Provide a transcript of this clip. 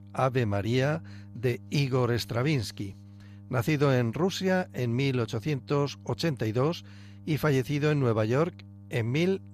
Ave María de Igor Stravinsky nacido en Rusia en 1882 y fallecido en Nueva York en